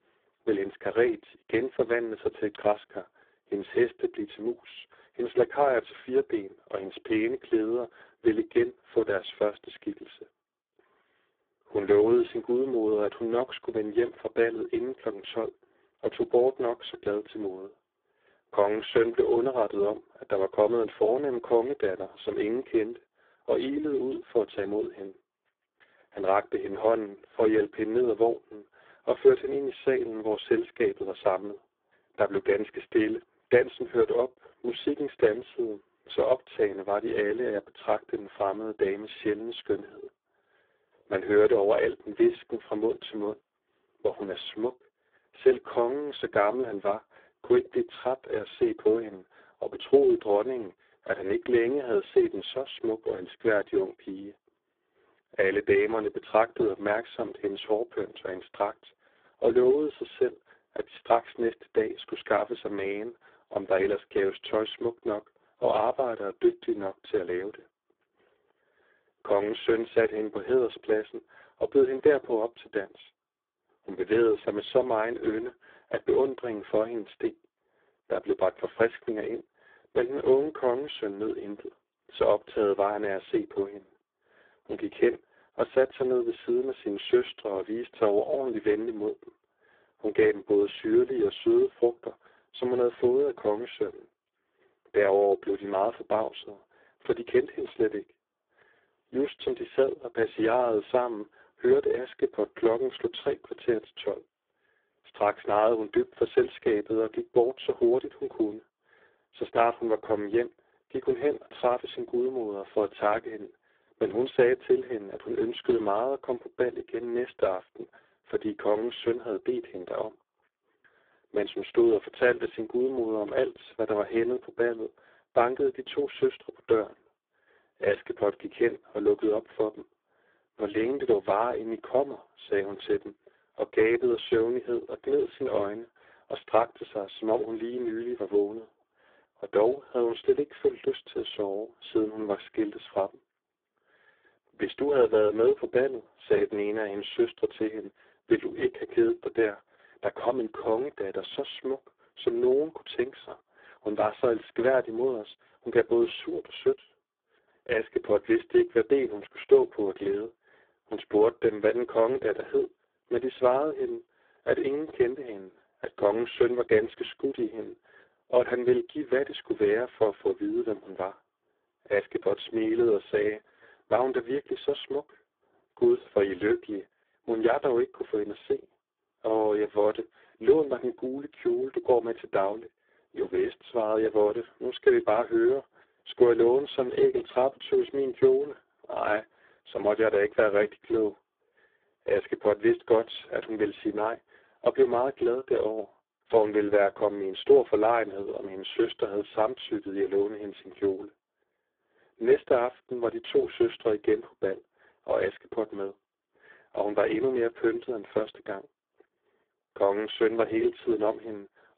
ville hendes karet igen forvandle sig til et græskar, hendes heste blev til mus, hendes lakajer til fireben, og hendes pæne klæder vil igen få deres første skikkelse. Hun lovede sin gudmoder, at hun nok skulle vende hjem fra ballet inden kl. 12, og tog bort nok så glad til mode. Kongens søn blev underrettet om, at der var kommet en fornem kongedatter, som ingen kendte, og ilede ud for at tage imod hende. Han rakte hende hånden for at hjælpe hende ned af vognen, og førte hende ind i salen, hvor selskabet var samlet. Der blev ganske stille, Dansen hørte op, musikken stansede, så optagende var de alle af at jeg betragte den fremmede dames sjældne skønhed. Man hørte overalt den visken fra mund til mund, hvor hun er smuk. Selv kongen, så gammel han var, kunne ikke blive træt af at se på hende, og betroede dronningen, at han ikke længe havde set en så smuk og elskværdig ung pige. Alle damerne betragtede opmærksomt hendes hårpønt og hendes strakt, og lovede sig selv, at de straks næste dag skulle skaffe sig magen om der ellers gaves tøj smukt nok og arbejder og dygtig nok til at lave det. Kongens søn satte hende på hederspladsen og bød hende derpå op til dans. Hun bevægede sig med så meget en at beundringen for hende steg. Der blev bragt forfriskninger ind, men den unge kongesøn nød intet, så optaget var han af at se på hende. Hun gik hen og satte sig ned ved siden af sine søstre og viste sig overordentlig venlig mod dem. Hun gav dem både syrlige og søde frugter, som hun havde fået af kongesønnen. Derover blev de meget forbavsede, for de kendte hende slet ikke. Just som de sad og passerede sammen, hørte Aske på, at klokken stod tre kvarter til tolv. Straks snarede hun dybt for selskabet og gik bort så hurtigt hun kunne. Så snart hun var kommet hjem, gik hun hen og træffede sin gudmoder for at takke hende, men hun sagde til hende, at hun ønskede meget at komme på bal igen næste aften, fordi kongens søn havde bedt hende derom. Mens hun stod og fortalte sin gudmoder om alt, hvad der var hændet på ballet, bankede de to søstre på døren. Askepot gik hen og lukkede op for dem. Hvor længe det dog var, inden I kommer, sagde hun til dem, og gabede af søvnighed og gned sine øjne og strakte sig, som om hun lige nylig var vågnet. Og dog havde hun slet ikke følt lyst til at sove, siden hun var skiltes fra dem. Hvis du havde været med på ballet, sagde den ene af hendes søstre til hende, ville du ikke have kedet dig der, der kom en kongedatter så smuk, som nogen kunne tænke sig. Hun var så elskværdig mod os, hun gav både surt og sødt. Askepot vidste ikke, hvad ben hun skulle stå på og glæde. Hun spurgte dem, hvad den kongedatter hed, men de svarede hende, at ingen kendte hende, at kongens søn var ganske skudt i hende, og at han ville give, hvad det skulle være for at få at vide, hvem hun var. Askepot smilede og sagde, var hun da virkelig så smuk? Gud, var I er lykkelige, mon jeg dog ikke kunne få hende at se. Åh, jeg vodte. Lån mig den gule kjole, du går med til daglig. Jo vist, svarede jeg vodte. Nu skal vi bare høre. Skulle jeg låne sådan en trappetøs min kjole? Nej, så måtte jeg da ikke være rigtig klog. Askepot vidste godt, at hun ville sige nej, og blev meget glad derovre, for hun ville være kommet i en stor forlegenhed, om hendes søster havde samtykket i at låne hende sin kjole. Næste aften var de to søstre igen på bal, og Askepot med, og hun var endnu mere pyntet end første gang. Kongens søn var hele tiden om hende